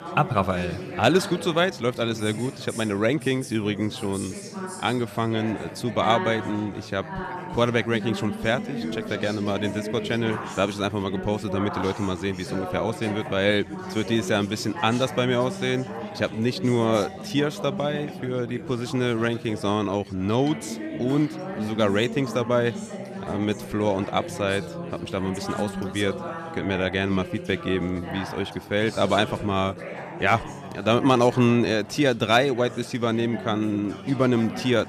ab, Raphael? Alles gut soweit, es läuft alles sehr gut. Ich habe meine Rankings übrigens schon angefangen zu bearbeiten. Ich habe Quarterback Rankings schon fertig. Check da gerne mal den Discord-Channel. Da habe ich das einfach mal gepostet, damit die Leute mal sehen, wie es ungefähr aussehen wird, weil es wird dieses Jahr ein bisschen anders bei mir aussehen. Ich habe nicht nur Tiers dabei für die Positional Rankings, sondern auch Notes und sogar Ratings dabei äh, mit Floor und Upside. habe mich da mal ein bisschen ausprobiert. Könnt mir da gerne mal Feedback geben, wie es euch gefällt. Aber einfach mal, ja, damit man auch einen äh, Tier 3 Wide Receiver nehmen kann über einem Tier